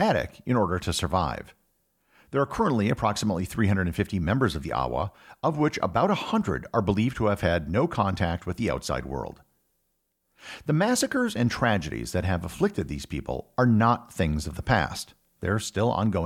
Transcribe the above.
in order to survive. There are currently approximately 350 members of the Awa, of which about 100 are believed to have had no contact with the outside world. The massacres and tragedies that have afflicted these people are not things of the past. They're still